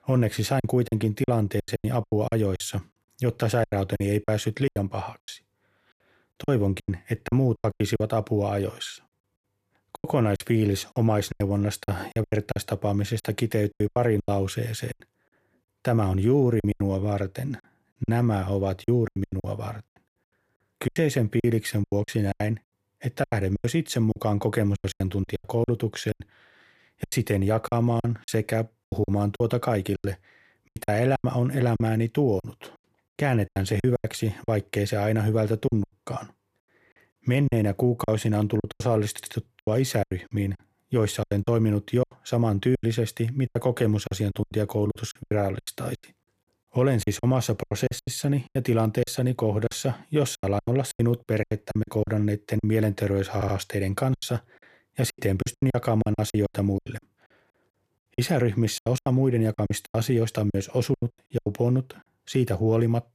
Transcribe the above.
Onneksi sain kuitenkin tilanteeseeni apua ajoissa, jotta sairauteni ei päässyt liian pahaksi. Toivonkin, että muut hakisivat apua ajoissa. Kokonaisfiilis omaisneuvonnasta ja vertaistapaamisesta kiteytyy parin lauseeseen. Tämä on juuri minua varten. Nämä ovat juuri minua varten. Kyseisen piiliksen vuoksi näin, että lähden myös itse mukaan koulutukseen. Ja siten jakamaan sekä puhumaan tuota kaikille, mitä elämä on elämääni tuonut. Käännetään se hyväksi, vaikkei se aina hyvältä tunnukkaan. Menneinä kuukausina on tullut osallistuttua isäryhmiin, joissa olen toiminut jo tyylisesti, mitä kokemusasiantuntijakoulutus virallistaisi. Olen siis omassa prosessissani ja tilanteessani kohdassa, jossa alan olla sinut perhettämme kohdanneiden mielenterveyshaasteiden kanssa ja siten pystyn jakamaan asioita muille. Isäryhmissä osa muiden jakamista asioista on myös osunut ja uponnut siitä